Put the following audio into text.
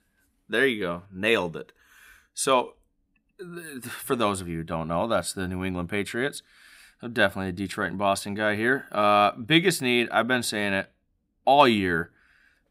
There you go. Nailed it. So, th- th- for those of you who don't know, that's the New England Patriots. So definitely a Detroit and Boston guy here. Uh Biggest need, I've been saying it all year.